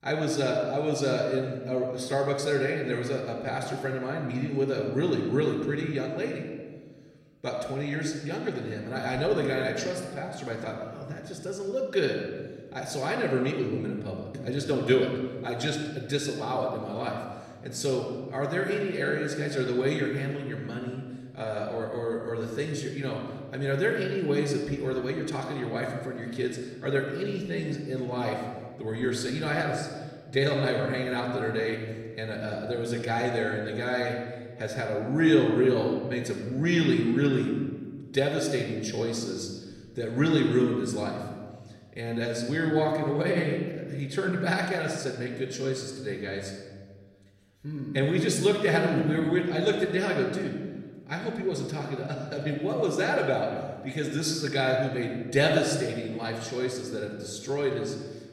I was uh, I was uh, in a Starbucks Saturday, the and there was a, a pastor friend of mine meeting with a really, really pretty young lady. About 20 years younger than him, and I, I know the guy, and I trust the pastor, but I thought, oh, that just doesn't look good. Mm-hmm. I, so I never meet with women in public. Mm-hmm. I just don't do it. Mm-hmm. I just disallow it in my life. And so, are there any areas, guys, or are the way you're handling your money, uh, or, or or the things you're, you know, I mean, are there any ways of pe- or the way you're talking to your wife in front of your kids? Are there any things in life that where you're saying, you know, I had a Dale and I were hanging out the other day, and uh, there was a guy there, and the guy. Has had a real, real, made some really, really devastating choices that really ruined his life. And as we were walking away, he turned back at us and said, "Make good choices today, guys." Hmm. And we just looked at hmm. him. We were, we're, i looked at Dale. I go, dude i hope he wasn't talking to i mean what was that about yeah. because this is a guy who made devastating life choices that have destroyed his